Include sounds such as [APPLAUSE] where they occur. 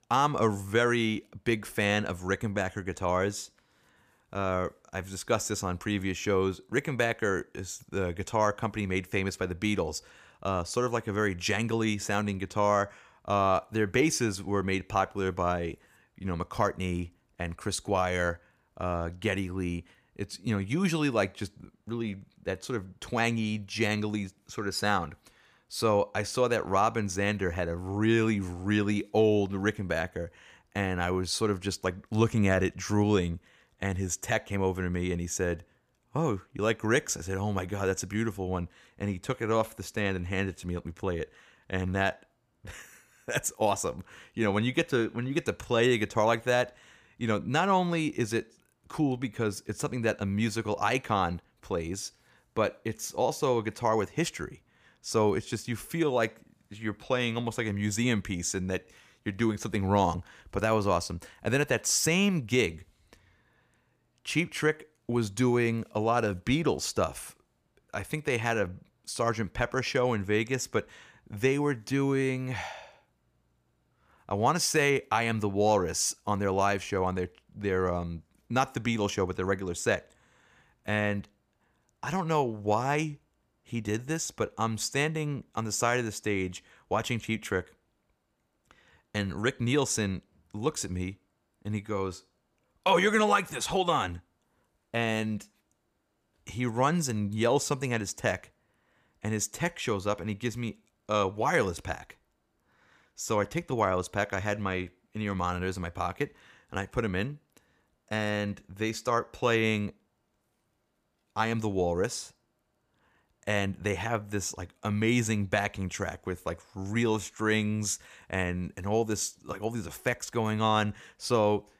i'm a very big fan of rickenbacker guitars uh, I've discussed this on previous shows. Rickenbacker is the guitar company made famous by the Beatles. Uh, sort of like a very jangly sounding guitar. Uh, their basses were made popular by, you know, McCartney and Chris Squire, uh, Getty Lee. It's, you know, usually like just really that sort of twangy, jangly sort of sound. So I saw that Robin Zander had a really, really old Rickenbacker, and I was sort of just like looking at it drooling and his tech came over to me and he said, "Oh, you like Ricks?" I said, "Oh my god, that's a beautiful one." And he took it off the stand and handed it to me let me play it. And that [LAUGHS] that's awesome. You know, when you get to when you get to play a guitar like that, you know, not only is it cool because it's something that a musical icon plays, but it's also a guitar with history. So it's just you feel like you're playing almost like a museum piece and that you're doing something wrong. But that was awesome. And then at that same gig Cheap Trick was doing a lot of Beatles stuff. I think they had a Sgt. Pepper show in Vegas, but they were doing—I want to say—I am the Walrus on their live show on their their—not um, the Beatles show, but their regular set. And I don't know why he did this, but I'm standing on the side of the stage watching Cheap Trick, and Rick Nielsen looks at me, and he goes. Oh, you're going to like this. Hold on. And he runs and yells something at his tech, and his tech shows up and he gives me a wireless pack. So I take the wireless pack, I had my in-ear monitors in my pocket, and I put them in, and they start playing I Am The Walrus, and they have this like amazing backing track with like real strings and and all this like all these effects going on. So